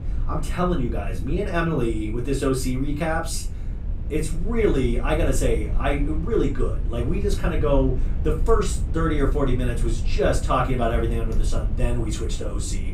I'm telling you guys, me and Emily with this OC recaps. It's really, I got to say, I really good. Like we just kind of go the first 30 or 40 minutes was just talking about everything under the sun. Then we switched to OC.